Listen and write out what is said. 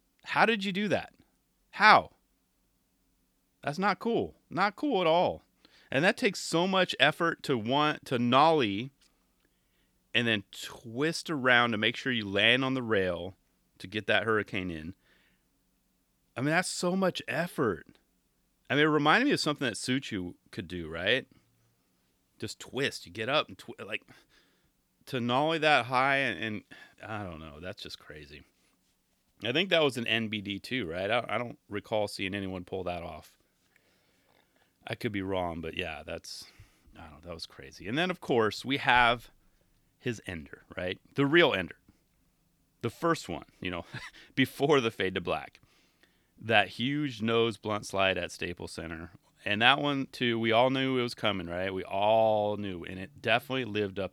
How did you do that? How? That's not cool. Not cool at all. And that takes so much effort to want to nolly and then twist around to make sure you land on the rail to get that hurricane in. I mean, that's so much effort. I mean, it reminded me of something that Suchu could do, right? Just twist. You get up and twist, like. To nollie that high and, and, I don't know, that's just crazy. I think that was an NBD too, right? I, I don't recall seeing anyone pull that off. I could be wrong, but yeah, that's, I don't know, that was crazy. And then, of course, we have his ender, right? The real ender. The first one, you know, before the fade to black. That huge nose blunt slide at Staples Center and that one too we all knew it was coming right we all knew and it definitely lived up